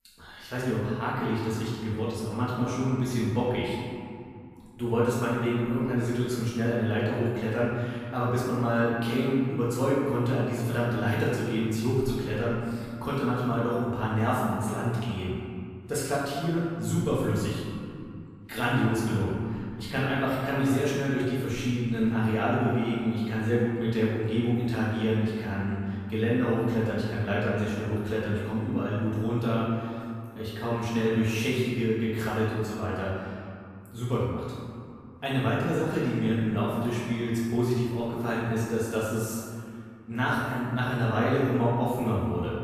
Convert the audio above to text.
Ich weiß nicht, ob hakelig das richtige Wort ist, aber manchmal schon ein bisschen bockig. Du wolltest meinetwegen in irgendeiner Situation schnell eine Leiter hochklettern, aber bis man mal Kane überzeugen konnte, an diese verdammte Leiter zu gehen und sich hochzuklettern, konnte manchmal doch ein paar Nerven ins Land gehen. Das klappt hier superflüssig. Grandios gelungen. Ich kann einfach, ich kann mich sehr schnell durch die verschiedenen Areale bewegen, ich kann sehr gut mit der Umgebung interagieren, ich kann Geländer hochklettern, ich kann Leitern sehr schnell hochklettern, ich komme überall gut runter, ich komme schnell durch Schächte, ge- gekrabbelt und so weiter. Super gemacht. Eine weitere Sache, die mir im Laufe des Spiels positiv aufgefallen ist, ist, dass, dass es nach, ein, nach einer Weile immer offener wurde.